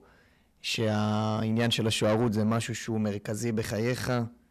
שהעניין של השוערות זה משהו שהוא מרכזי בחייך,